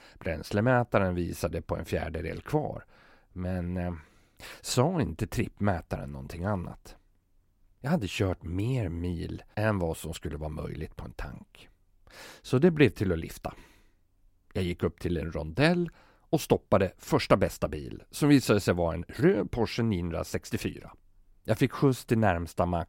Bränslemätaren visade på en fjärdedel kvar Men Sa inte trippmätaren någonting annat? Jag hade kört mer mil än vad som skulle vara möjligt på en tank. Så det blev till att lifta. Jag gick upp till en rondell och stoppade första bästa bil som visade sig vara en Röd Porsche 964. Jag fick skjuts till närmsta